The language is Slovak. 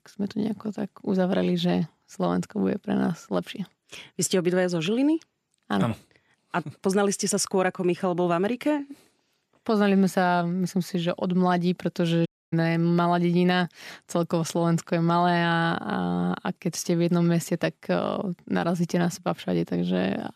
sme to nejako tak uzavreli, že... Slovensko bude pre nás lepšie. Vy ste obidve zo Žiliny? Áno. A poznali ste sa skôr, ako Michal bol v Amerike? Poznali sme sa, myslím si, že od mladí, pretože Žilina je malá dedina, celkovo Slovensko je malé a, a, a keď ste v jednom meste, tak narazíte nás všade. Takže